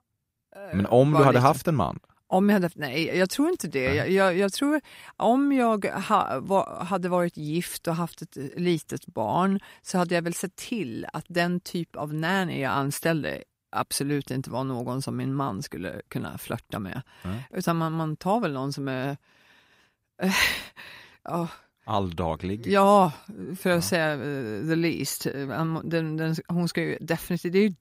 Men om du hade lite. haft en man? Om jag hade haft, Nej, jag tror inte det. Jag, jag, jag tror, Om jag ha, var, hade varit gift och haft ett litet barn så hade jag väl sett till att den typ av nanny jag anställde absolut inte var någon som min man skulle kunna flirta med. Nej. Utan man, man tar väl någon som är... Eh, oh. Ja, för att ja. säga the least. Den, den, hon ska ju, det är ju